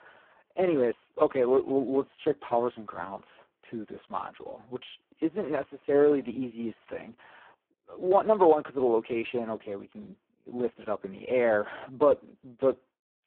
anyways okay l- l- let's check powers and grounds to this module which isn't necessarily the easiest thing one, number one because of the location okay we can lift it up in the air but the